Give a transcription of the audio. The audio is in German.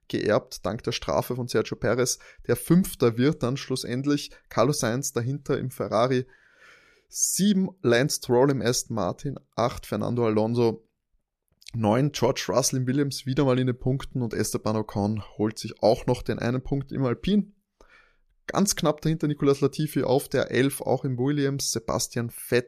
geerbt dank der Strafe von Sergio Perez. Der Fünfter wird dann schlussendlich Carlos Sainz dahinter im Ferrari. Sieben, Lance Troll im Est Martin, 8, Fernando Alonso. Neun, George Russell im Williams wieder mal in den Punkten und Esteban Ocon holt sich auch noch den einen Punkt im Alpin. Ganz knapp dahinter Nikolaus Latifi auf der 11, auch im Williams. Sebastian